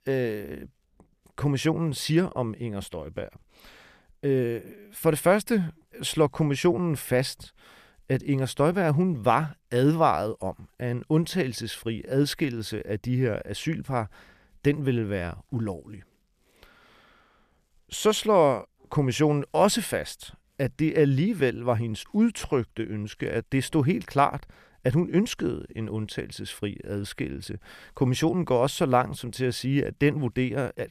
øh, kommissionen siger om Inger Støjbær. Øh, for det første slår kommissionen fast, at Inger Støjberg hun var advaret om, at en undtagelsesfri adskillelse af de her asylpar, den ville være ulovlig. Så slår kommissionen også fast at det alligevel var hendes udtrykte ønske, at det stod helt klart, at hun ønskede en undtagelsesfri adskillelse. Kommissionen går også så langt som til at sige, at den vurderer, at